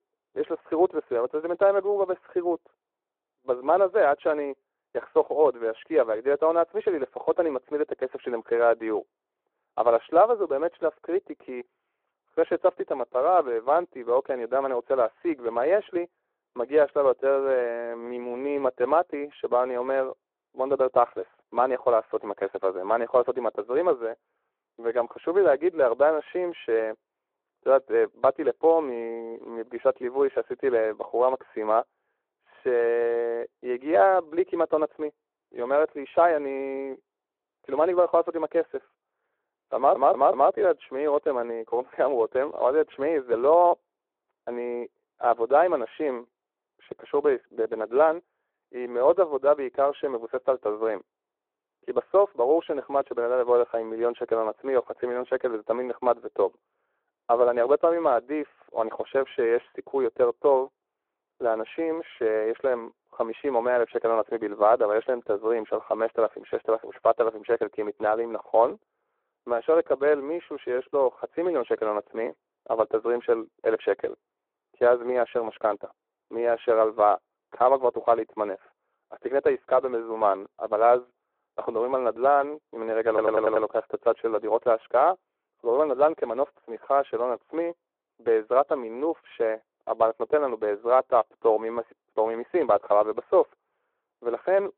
יש לה שכירות מסוימת, אז אני בינתיים אגור בה בשכירות. בזמן הזה, עד שאני אחסוך עוד ואשקיע ואגדיל את ההון העצמי שלי, לפחות אני מצמיד את הכסף שלי למחירי הדיור. אבל השלב הזה הוא באמת שלב קריטי, כי אחרי שהצפתי את המטרה והבנתי, ואוקיי, אני יודע מה אני רוצה להשיג ומה יש לי, מגיע השלב היותר מימוני מתמטי, שבה אני אומר, בוא נדבר תכלס, מה אני יכול לעשות עם הכסף הזה, מה אני יכול לעשות עם התזרים הזה, וגם חשוב לי להגיד להרבה אנשים ש... את יודעת, באתי לפה מפגישת ליווי שעשיתי לבחורה מקסימה, שהיא הגיעה בלי כמעט הון עצמי. היא אומרת לי, ישי, אני... כאילו, מה אני כבר יכול לעשות עם הכסף? ואמרתי לה, תשמעי רותם, אני קוראים לך רותם, אמרתי לה, תשמעי, זה לא... אני... העבודה עם אנשים, שקשור בנדל"ן, היא מאוד עבודה בעיקר שמבוססת על תזרים. כי בסוף ברור שנחמד שבן אדם יבוא אליך עם מיליון שקל הון עצמי או חצי מיליון שקל, וזה תמיד נחמד וטוב. אבל אני הרבה פעמים מעדיף, או אני חושב שיש סיכוי יותר טוב, לאנשים שיש להם 50 או 100 אלף שקל הון עצמי בלבד, אבל יש להם תזרים של 5,000, 6,000, 7,000 שקל, כי הם מתנהלים נכון, מאשר לקבל מישהו שיש לו חצי מיליון שקל הון עצמי, אבל תזרים של 1,000 שקל. כי אז מי יאשר מי יאשר הלוואה, כמה כבר תוכל להתמנף. אז תקנה את העסקה במזומן, אבל אז אנחנו מדברים על נדלן, אם אני רגע לוקח את הצד של הדירות להשקעה, אנחנו מדברים על נדלן כמנוף צמיחה של הון עצמי, בעזרת המינוף שהבנק נותן לנו, בעזרת הפטור ממיסים בהתחלה ובסוף. ולכן